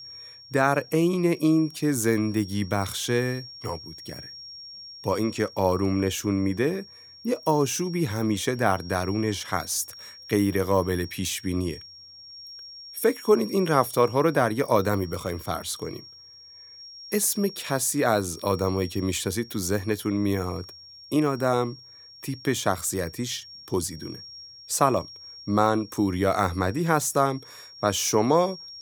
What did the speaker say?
در عین این که زندگی بخشه نابودگره. با اینکه آروم نشون میده، یه آشوبی همیشه در درونش هست. غیر قابل پیشبینیه. فکر کنید این رفتارها رو در یه آدمی بخوایم فرض کنیم اسم کسی از آدمایی که میشناسید تو ذهنتون میاد این آدم تیپ شخصیتیش پوزیدونه سلام من پوریا احمدی هستم و شما